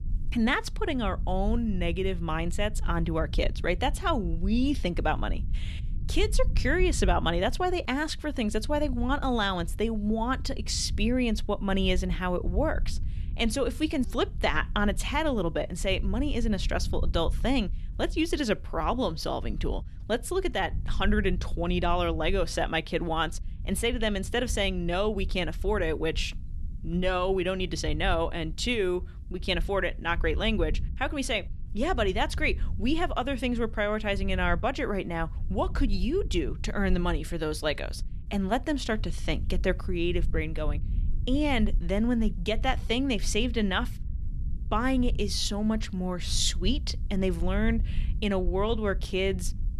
And that's putting our own negative mindsets onto our kids, right? That's how we think about money. Kids are curious about money. That's why they ask for things. That's why they want allowance. They want to experience what money is and how it works. And so, if we can flip that on its head a little bit and say, money isn't a stressful adult thing, let's use it as a problem solving tool. Let's look at that $120 Lego set my kid wants and say to them, instead of saying, no, we can't afford it, which, no, we don't need to say no, and two, we can't afford it, not great language. How can we say, yeah, buddy, that's great? We have other things we're prioritizing in our budget right now. What could you do to earn the money for those Legos? And let them start to think, get their creative brain going and then when they get that thing they've saved enough buying it is so much more sweet and they've learned in a world where kids